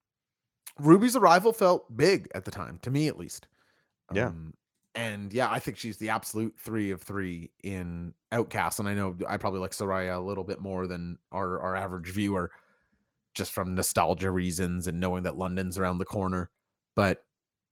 Ruby's arrival felt big at the time, to me at least. Um, yeah, and yeah, I think she's the absolute three of three in Outcasts. And I know I probably like Soraya a little bit more than our, our average viewer, just from nostalgia reasons and knowing that London's around the corner. But